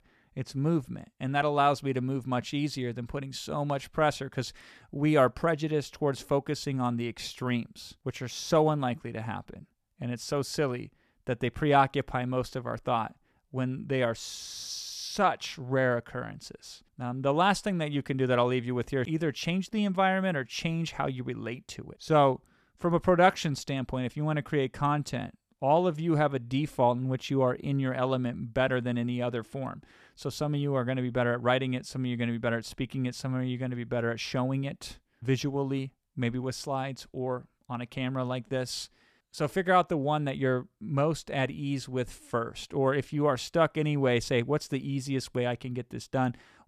it's movement. And that allows me to move much easier than putting so much pressure because we are prejudiced towards focusing on the extremes, which are so unlikely to happen. And it's so silly that they preoccupy most of our thought when they are s- such rare occurrences. Now, the last thing that you can do that I'll leave you with here either change the environment or change how you relate to it. So, from a production standpoint, if you want to create content, all of you have a default in which you are in your element better than any other form. So, some of you are going to be better at writing it. Some of you are going to be better at speaking it. Some of you are going to be better at showing it visually, maybe with slides or on a camera like this. So, figure out the one that you're most at ease with first. Or if you are stuck anyway, say, What's the easiest way I can get this done?